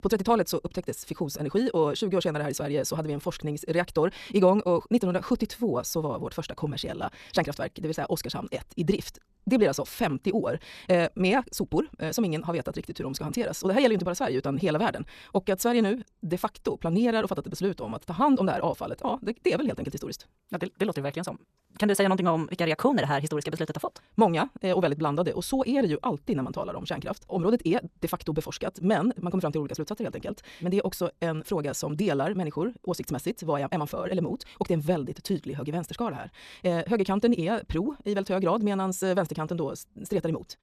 På 30-talet så upptäcktes fiktionsenergi och 20 år senare här i Sverige så hade vi en forskningsreaktor igång och 1972 så var vårt första kommersiella kärnkraftverk, det vill säga Oskarshamn 1, i drift. Det blir alltså 50 år eh, med sopor eh, som ingen har vetat riktigt hur de ska hanteras. Och det här gäller ju inte bara Sverige utan hela världen. Och att Sverige nu de facto planerar och fattat ett beslut om att ta hand om det här avfallet, ja det, det är väl helt enkelt historiskt. Ja det, det låter ju verkligen som. Kan du säga någonting om vilka reaktioner det här historiska beslutet har fått? Många och väldigt blandade och så är det ju alltid när man talar om kärnkraft. Området är de facto beforskat men man kommer fram till olika slutsatser helt enkelt. Men det är också en fråga som delar människor åsiktsmässigt. Vad är man för eller emot? Och det är en väldigt tydlig höger vänsterskala här. Högerkanten är pro i väldigt hög grad medan vänsterkanten då stretar emot.